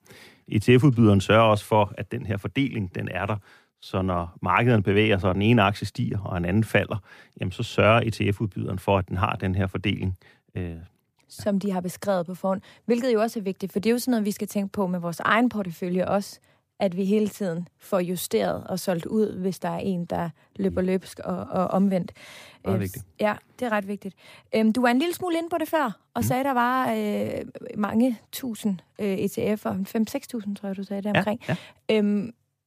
ETF-udbyderen sørger også for, at den her fordeling, den er der. Så når markedet bevæger sig, og den ene aktie stiger, og en anden falder, jamen så sørger ETF-udbyderen for, at den har den her fordeling, som de har beskrevet på forhånd. Hvilket jo også er vigtigt. For det er jo sådan noget, vi skal tænke på med vores egen portefølje også, at vi hele tiden får justeret og solgt ud, hvis der er en, der løber løbsk og, og omvendt. Vigtigt. Ja, det er ret vigtigt. Øhm, du var en lille smule inde på det før, og mm. sagde, der var øh, mange tusind øh, ETF'er, 5-6.000 tror jeg, du sagde det omkring. Ja, ja. Øhm,